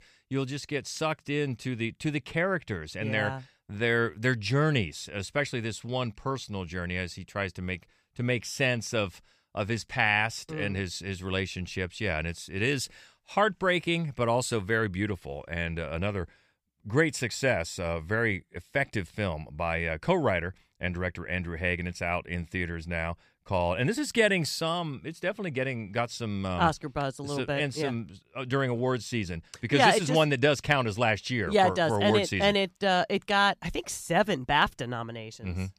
you'll just get sucked into the to the characters and yeah. their their their journeys especially this one personal journey as he tries to make to make sense of of his past mm. and his, his relationships. Yeah, and it is it is heartbreaking but also very beautiful and uh, another great success, a uh, very effective film by uh, co-writer and director Andrew Hagan. It's out in theaters now. Called, and this is getting some. It's definitely getting got some um, Oscar buzz a little so, bit, and some yeah. uh, during awards season because yeah, this is just, one that does count as last year. Yeah, for, it does. For and, award it, season. and it uh, it got I think seven BAFTA nominations. Mm-hmm.